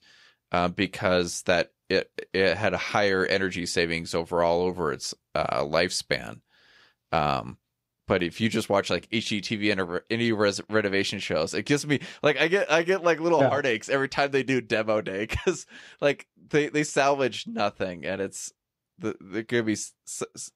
uh, because that it, it had a higher energy savings overall over its uh, lifespan. um. But if you just watch like HGTV and any res- renovation shows, it gives me like, I get, I get like little yeah. heartaches every time they do demo day. Cause like they, they salvage nothing and it's the, there could be so,